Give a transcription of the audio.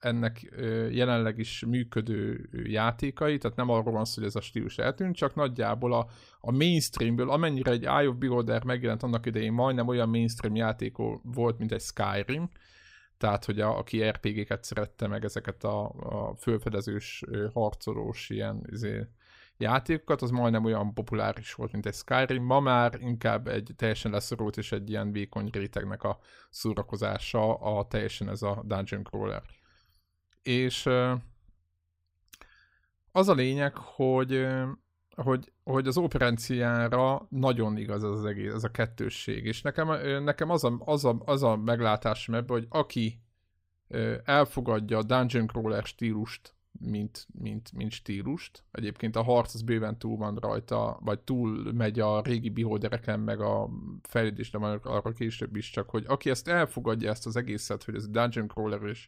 ennek jelenleg is működő játékai, tehát nem arról van szó, hogy ez a stílus eltűnt, csak nagyjából a, a mainstreamből, amennyire egy Eye of Beholder megjelent annak idején, majdnem olyan mainstream játék volt, mint egy Skyrim, tehát, hogy a, aki RPG-ket szerette, meg ezeket a, a fölfedezős, harcolós ilyen izé, játékokat, az majdnem olyan populáris volt, mint egy Skyrim, ma már inkább egy teljesen leszorult és egy ilyen vékony rétegnek a szórakozása a teljesen ez a dungeon crawler. És az a lényeg, hogy... Hogy, hogy, az operenciára nagyon igaz ez az egész, ez a kettősség. És nekem, nekem az, a, az, a, az a mebb, hogy aki elfogadja a dungeon crawler stílust, mint, mint, mint, stílust, egyébként a harc az bőven túl van rajta, vagy túl megy a régi bihódereken, meg a fejlődés, de arra később is, csak hogy aki ezt elfogadja, ezt az egészet, hogy ez dungeon crawler is,